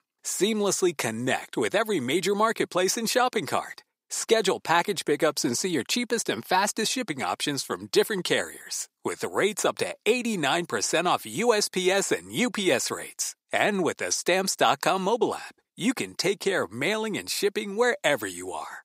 seamlessly connect with every major marketplace and shopping cart. Schedule package pickups and see your cheapest and fastest shipping options from different carriers. With rates up to 89% off USPS and UPS rates. And with the Stamps.com mobile app, you can take care of mailing and shipping wherever you are.